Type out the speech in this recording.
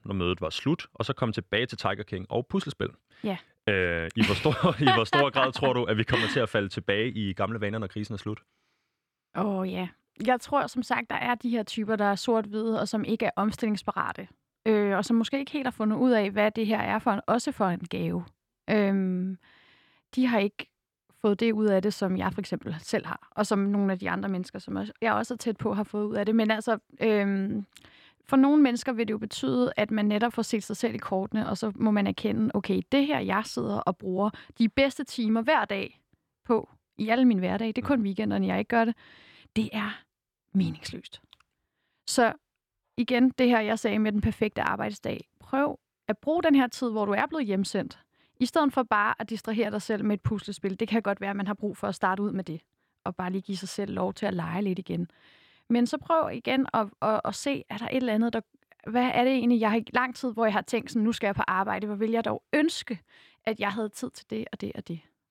når mødet var slut, og så komme tilbage til Tiger King og puslespil. Ja. Æh, I hvor stor grad tror du, at vi kommer til at falde tilbage i gamle vaner, når krisen er slut? Og oh, ja, yeah. jeg tror som sagt, der er de her typer, der er sort-hvide og som ikke er omstillingsberette, øh, og som måske ikke helt har fundet ud af, hvad det her er for en, også for en gave. Øh, de har ikke fået det ud af det, som jeg for eksempel selv har, og som nogle af de andre mennesker, som jeg også er tæt på, har fået ud af det. Men altså, øhm, for nogle mennesker vil det jo betyde, at man netop får set sig selv i kortene, og så må man erkende, okay, det her, jeg sidder og bruger de bedste timer hver dag på, i alle min hverdag, det er kun weekenderne, jeg ikke gør det, det er meningsløst. Så igen, det her, jeg sagde med den perfekte arbejdsdag, prøv at bruge den her tid, hvor du er blevet hjemsendt, i stedet for bare at distrahere dig selv med et puslespil, det kan godt være, at man har brug for at starte ud med det, og bare lige give sig selv lov til at lege lidt igen. Men så prøv igen at se, er der et eller andet, der, Hvad er det egentlig, jeg har i lang tid, hvor jeg har tænkt sådan, nu skal jeg på arbejde, hvor vil jeg dog ønske, at jeg havde tid til det og det og det?